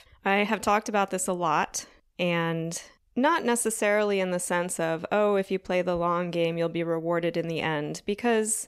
I have talked about this a lot and not necessarily in the sense of oh if you play the long game you'll be rewarded in the end because